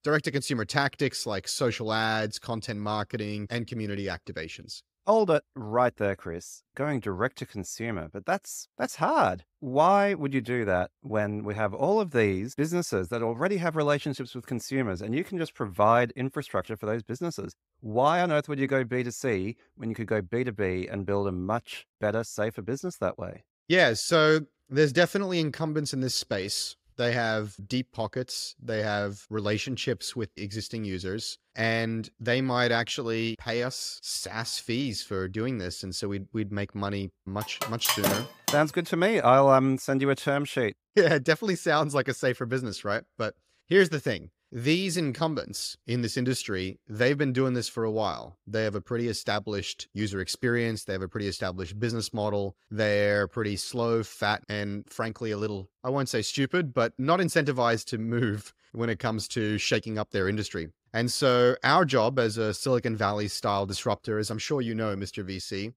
direct to consumer tactics like social ads, content marketing and community activations hold it right there chris going direct to consumer but that's that's hard why would you do that when we have all of these businesses that already have relationships with consumers and you can just provide infrastructure for those businesses why on earth would you go b2c when you could go b2b and build a much better safer business that way yeah so there's definitely incumbents in this space they have deep pockets. They have relationships with existing users. And they might actually pay us SaaS fees for doing this. And so we'd, we'd make money much, much sooner. Sounds good to me. I'll um, send you a term sheet. Yeah, it definitely sounds like a safer business, right? But here's the thing. These incumbents in this industry, they've been doing this for a while. They have a pretty established user experience. They have a pretty established business model. They're pretty slow, fat, and frankly, a little, I won't say stupid, but not incentivized to move when it comes to shaking up their industry. And so, our job as a Silicon Valley style disruptor, as I'm sure you know, Mr. VC,